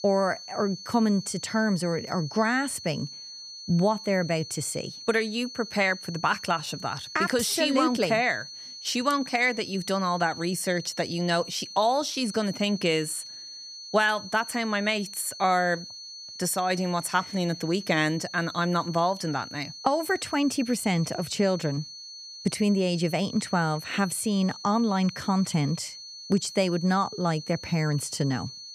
or or coming to terms or or grasping what they're about to see but are you prepared for the backlash of that because Absolutely. she won't care she won't care that you've done all that research that you know she all she's gonna think is well that's how my mates are deciding what's happening at the weekend and i'm not involved in that now over 20% of children between the age of 8 and 12 have seen online content which they would not like their parents to know